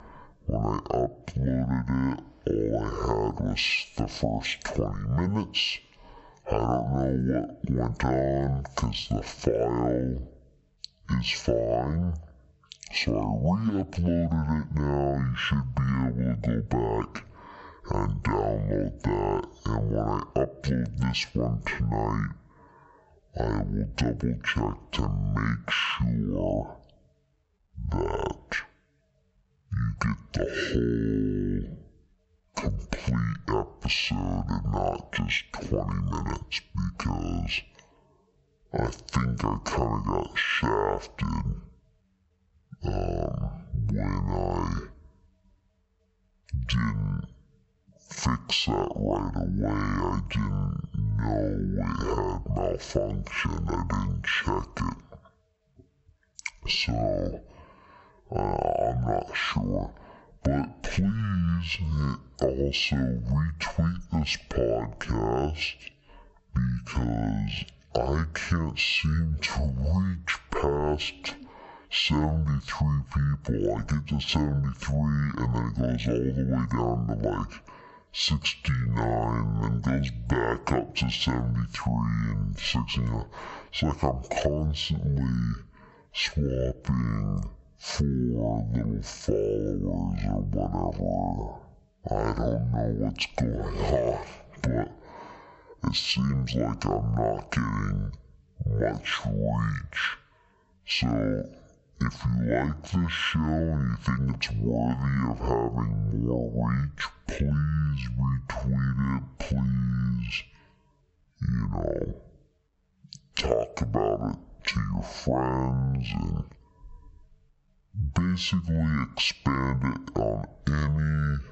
when I uploaded it. All I had was the first 20 minutes. I don't know what went on because the file is fine. So I re-uploaded it now. You should be able to go back. And download that. And when I upload this one tonight, I will double check to make sure that you get the whole complete episode and not just 20 minutes because I think I kind of got shafted um, when I didn't fix that right away. I didn't know it had malfunctioned, I didn't check it. So uh, I'm not sure. But please also retweet this podcast because I can't seem to reach past. 73 people. I get to 73 and then it goes all the way down to like 69, and then goes back up to 73 and 69. It's like I'm constantly swapping for little followers or whatever. I don't know what's going on, but it seems like I'm not getting much reach. So if you like this show and you think it's worthy of having more reach, please retweet it. Please, you know, talk about it to your friends and basically expand it on any